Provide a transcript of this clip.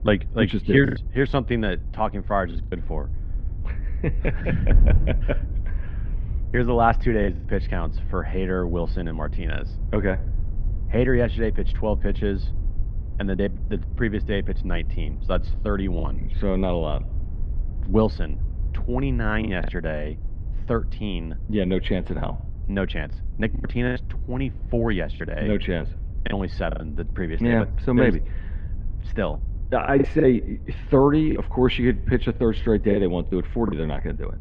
Like just like here's is. here's something that talking Friars is good for. here's the last two days the pitch counts for Hader, Wilson, and Martinez. Okay. Hader yesterday pitched 12 pitches and the day the previous day pitched 19. So that's 31. So not a lot. Wilson. 29 yesterday, 13. Yeah, no chance at hell. No chance. Nick Martinez, 24 yesterday. No chance. And only seven the previous day. Yeah, but so maybe. Things, still. I'd say thirty, of course, you could pitch a third straight day. They won't do it. 40, they're not gonna do it.